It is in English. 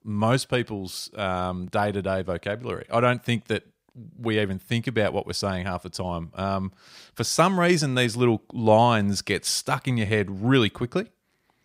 most people's day to day vocabulary. I don't think that we even think about what we're saying half the time. Um, for some reason, these little lines get stuck in your head really quickly.